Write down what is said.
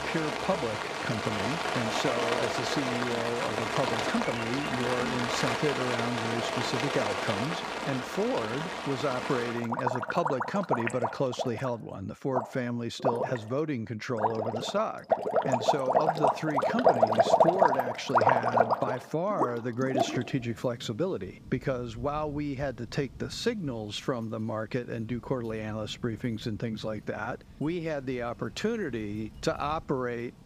pure public company. And so, as the CEO of a public company, you're incented around very specific outcomes. And Ford was operating as a public company, but a closely held one. The Ford family still has voting control over the stock. And so of the three companies, Ford actually had by far the greatest strategic flexibility because while we had to take the signals from the market and do quarterly analyst briefings and things like that, we had the opportunity to operate